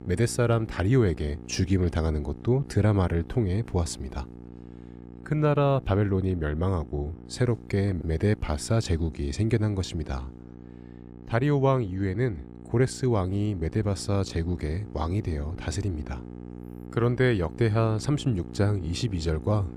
메데사람 다리오에게 죽임을 당하는 것도 드라마를 통해 보았습니다. 큰 나라 바벨론이 멸망하고 새롭게 메데바사 제국이 생겨난 것입니다. 다리오 왕 이후에는 고레스 왕이 메데바사 제국의 왕이 되어 다스립니다. 그런데 역대하 36장 22절과